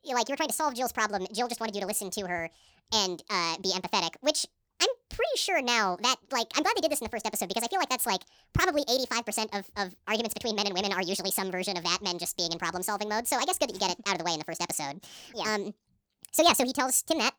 like you were trying to solve jill's problem jill just wanted you to listen to her and uh be empathetic which i'm pretty sure now that like i'm glad they did this in the first episode because i feel like that's like Probably 85% of, of arguments between men and women are usually some version of that, men just being in problem-solving mode. So I guess good that you get it out of the way in the first episode. Yeah. Um so yeah, so he tells Tim that,